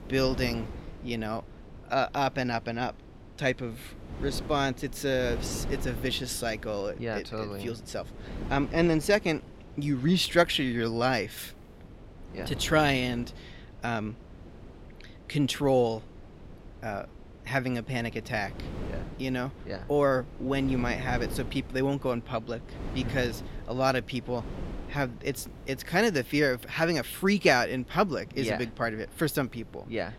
building, you know, uh, up and up and up type of response it's a it's a vicious cycle yeah, it, totally. it fuels itself um and then second you restructure your life yeah. to try and um control uh having a panic attack yeah you know yeah or when you might have it so people they won't go in public because mm. a lot of people have it's it's kind of the fear of having a freak out in public is yeah. a big part of it for some people yeah